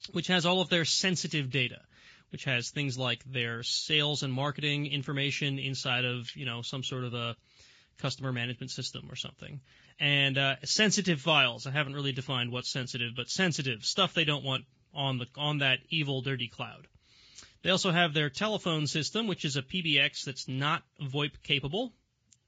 which has all of their sensitive data, which has things like their sales and marketing information inside of you know some sort of a customer management system or something, and uh, sensitive files. I haven't really defined what's sensitive, but sensitive stuff they don't want on the on that evil dirty cloud. They also have their telephone system, which is a PBX that's not VoIP capable.